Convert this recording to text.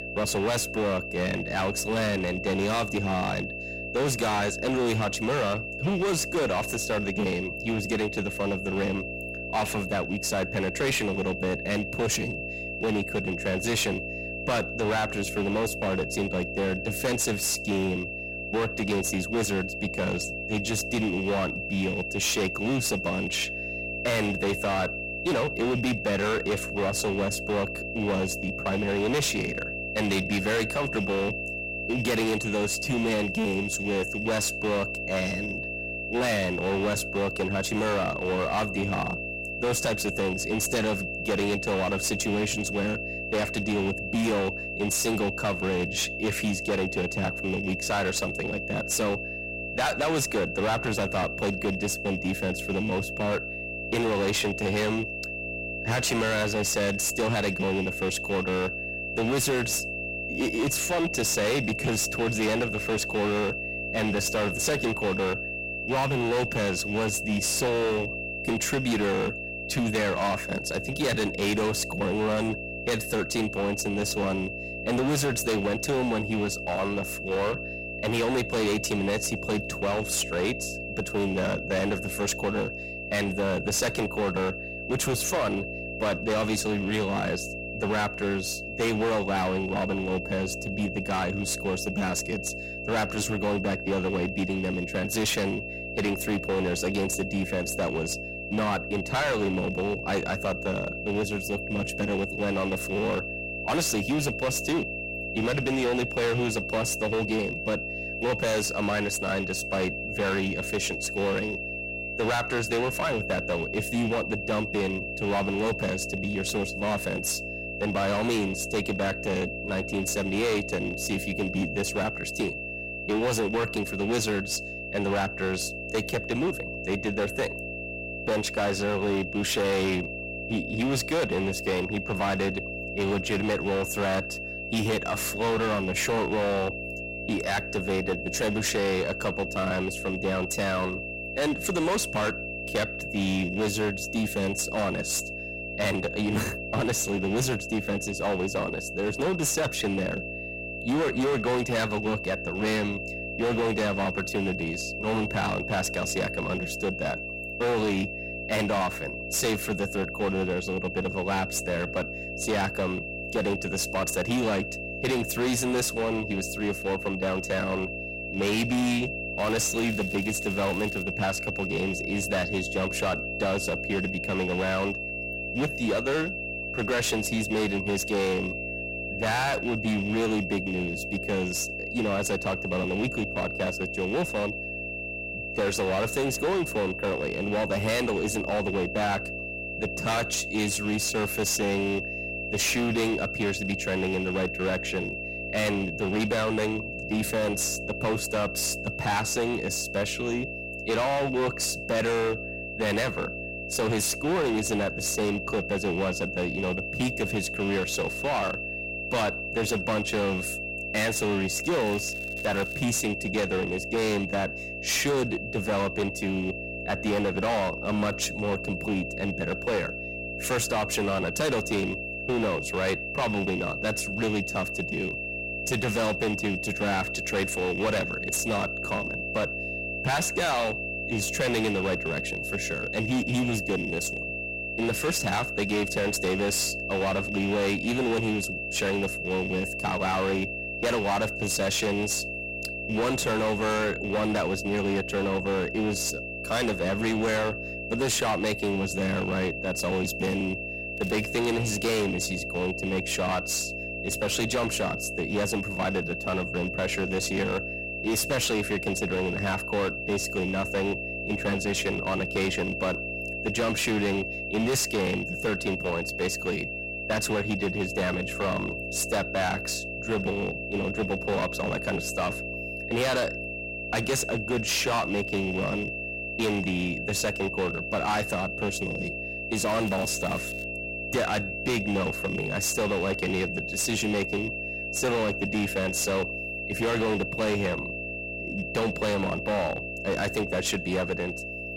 Russell Westbrook and Alex Len and Denny Avdija and those guys and Rui Hachimura, who was good off the start of the game. He was getting to the front of the rim off of that weak side penetration a little bit and pushing when he could not transition. But the Raptors, for the most part, it seemed like their defensive scheme. Worked against these wizards because they just didn't want Beale to shake loose a bunch. And they thought, you know, it would be better if Russell Westbrook was the primary initiator. And they'd be very comfortable getting into those two man games with Westbrook and Len, or Westbrook and Hachimura, or Avdiha those types of things instead of getting into a lot of situations where they have to deal with Beal in single coverage if he's getting to attack from the weak side or something like that. So that that was good. The Raptors I thought played good disciplined defense for the most part in relation to him. Hachimura as I said still had it going in the first quarter. The Wizards it's fun to say because towards the end of the first quarter and the start of the second quarter, Robin Lopez was the sole contributor to their offense. I think he had an 8-0 scoring run. He had 13 points in this one. And the Wizards, they went to him when he was on the floor and he only played 18 minutes. He played 12 straight between the the end of the first quarter and the, the second quarter, which was fun. But they obviously realized the Raptors, they were allowing Robin Lopez to be the guy who scores the baskets. The Raptors were going back the other way, beating them in transition, hitting three pointers against a defense that was. Not entirely mobile. I, I thought the, the Wizards looked much better with Len on the floor. Honestly, he was a plus two. He might have been the only player who was a plus the whole game, but Lopez, a minus nine, despite very efficient scoring. The Raptors, they were fine with that, though. If you want the dump in to Robin Lopez to be your source of offense, then by all means, take it back to 1978 and see if you can beat this Raptors team. It wasn't working for the Wizards and the Raptors, they kept it moving, they did their thing. Bench guys early Boucher he he was good in this game. He provided a legitimate role threat. He hit a floater on the short roll. He activated the trebuchet a couple times from downtown and for the most part kept the Wizards defense honest. And you know honestly the Wizards defense is always honest. There's no deception there. You are you're going to have a look at the rim. You're going to have opportunities. Norman Powell and Pascal Siakam understood that. Early and often, save for the third quarter, there's a little bit of a lapse there. But Siakam getting to the spots that he liked, hitting threes in this one. He was three or four from downtown. Maybe, honestly, the biggest development of the past couple games is that his jump shot does appear to be coming around with the other progressions he's made in his game. That would be really big news because, you know, as I talked about on the weekly podcast with Joe Wolfond there's a lot of things going for him currently and while the handle isn't all the way back the touch is resurfacing the shooting appears to be trending in the right direction and the rebounding the defense the post ups the passing especially it all looks better than ever so his scoring isn't at the same clip as it was at the you know the peak of his career so far but there's a bunch of ancillary skills that are piecing together in this game that should develop into, at the end of it all, a much more complete and better player. First option on a title team, who knows, right? Probably not. That's really tough to do, to develop into, to draft, to trade for, whatever. It's not common, but Pascal is trending in the right direction for sure. And he, he was good in this one. In the first half, they gave Terrence Davis a lot of leeway. Even when he was sharing the floor with Kyle Lowry, he had a lot of possessions one turnover one that was nearly a turnover it was kind of everywhere but the shot making was there right that's always been the big thing in his game is he's going to make shots especially jump shots that he hasn't provided a ton of rim pressure this year especially if you're considering in the half court basically nothing in transition on occasion but the jump shooting in this game the 13 points basically that's where he did his damage from step backs dribble you know dribble pull-ups all that kind of stuff and he had a, I guess, a good shot making run in the, the second quarter. But I thought personally, his on ball stuff, a big no from me. I still don't like any of the decision making, still don't like the defense. So if you are going to play him, don't play him on ball. I, I think that should be evident.